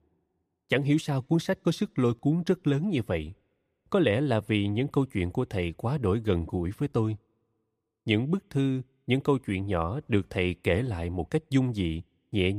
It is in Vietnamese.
Chẳng hiểu sao cuốn sách có sức lôi cuốn rất lớn như vậy. Có lẽ là vì những câu chuyện của thầy quá đổi gần gũi với tôi. Những bức thư, những câu chuyện nhỏ được thầy kể lại một cách dung dị, nhẹ